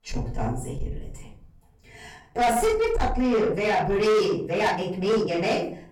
çoktan zehirledi. Basit bir tatlıyı veya böreği veya ekmeği yemek